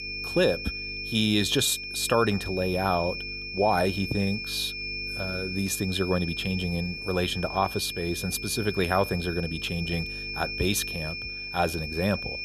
uh, clip, he is just starting to lay out why he thinks uh, these things are going to be changing in relation to office space, and specifically how things are going to be changing at Base Camp as an example.